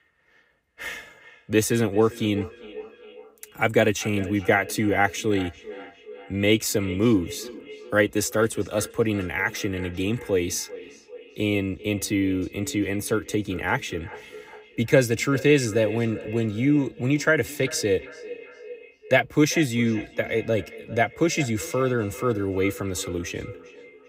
this isn't working I've got to change we've got to actually make some moves right this starts with us putting an action in a game place in into into insert taking action because the truth is is that when when you when you try to fix it that pushes you that like that pushes you further and further away from the solution